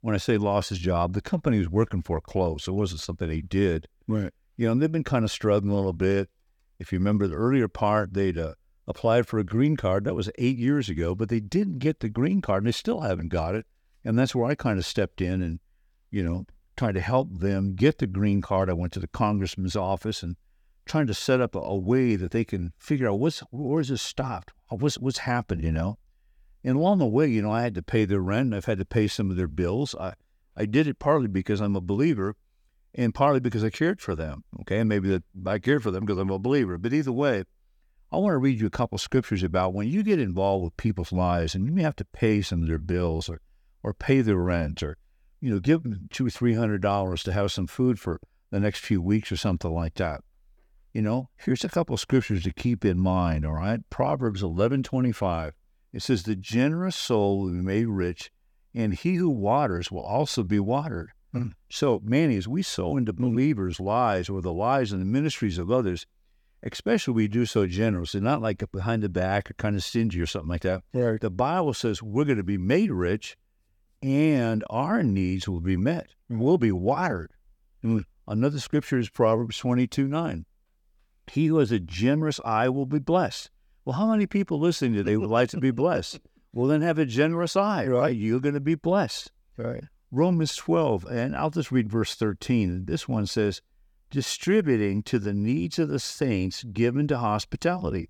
when I say lost his job, the company he was working for closed, so it wasn't something he did. Right. You know, they've been kind of struggling a little bit. If you remember the earlier part, they'd. Uh, Applied for a green card that was eight years ago, but they didn't get the green card, and they still haven't got it. And that's where I kind of stepped in and, you know, trying to help them get the green card. I went to the congressman's office and trying to set up a, a way that they can figure out what's where's this stopped, what's what's happened, you know. And along the way, you know, I had to pay their rent. And I've had to pay some of their bills. I I did it partly because I'm a believer, and partly because I cared for them. Okay, and maybe that I cared for them because I'm a believer. But either way. I want to read you a couple of scriptures about when you get involved with people's lives and you may have to pay some of their bills or, or pay their rent or you know, give them two or three hundred dollars to have some food for the next few weeks or something like that. You know, here's a couple of scriptures to keep in mind, all right? Proverbs eleven twenty-five. It says the generous soul will be made rich, and he who waters will also be watered. Mm. So, Manny, as we sow into believers' lies or the lives and the ministries of others. Especially, we do so generously, not like behind the back or kind of stingy or something like that. There. The Bible says we're going to be made rich and our needs will be met. Mm-hmm. We'll be wired. And another scripture is Proverbs 22 9. He who has a generous eye will be blessed. Well, how many people listening today would like to be blessed? Well, then have a generous eye. Right. right? You're going to be blessed. Right. Romans 12, and I'll just read verse 13. This one says, Distributing to the needs of the saints given to hospitality.